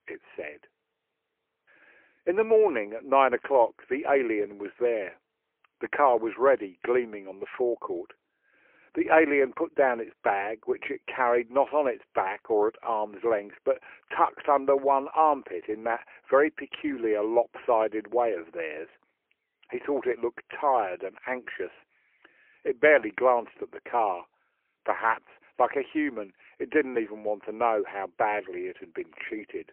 it said. In the morning at nine o'clock, the alien was there. The car was ready, gleaming on the forecourt. The alien put down its bag, which it carried not on its back or at arm's length, but tucked under one armpit in that very peculiar lopsided way of theirs. He thought it looked tired and anxious. It barely glanced at the car. Perhaps, like a human, it didn't even want to know how badly it had been cheated.